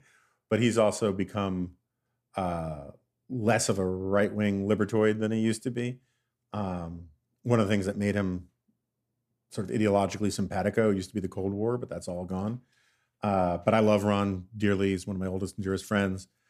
but he's also become uh, less of a right-wing libertoid than he used to be. Um, one of the things that made him sort of ideologically simpatico used to be the Cold War, but that's all gone. Uh, but I love Ron dearly. He's one of my oldest and dearest friends,